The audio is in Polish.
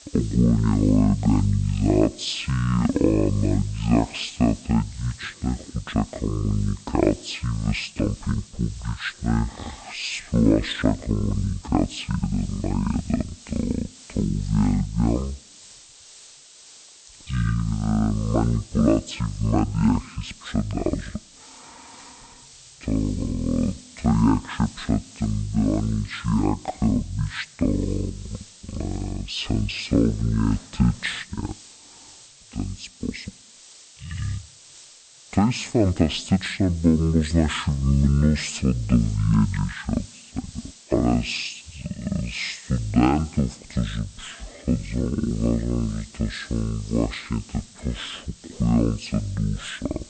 Ogólnie o organizacji, o analizach strategicznych, uczę komunikacji, wystąpień publicznych, zwłaszcza komunikacji jeden na jeden, to, to uwielbiam. I manipulacji w mediach i sprzedaży. To, to jak się przed tym bronić i jak robić to sensownie, etycznie w ten sposób. I to jest fantastyczne, bo można się mnóstwo dowiedzieć od tego, ale studentów, którzy przychodzą, uważam, że to są właśnie te poszukujące dusze.